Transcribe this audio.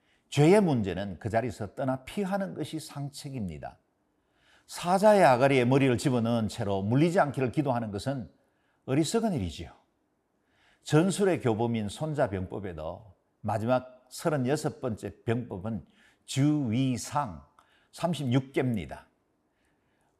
죄의 문제는 그 자리에서 떠나 피하는 것이 상책입니다. 사자의 아가리에 머리를 집어 넣은 채로 물리지 않기를 기도하는 것은 어리석은 일이죠. 전술의 교범인 손자병법에도 마지막 36번째 병법은 주위상 36개입니다.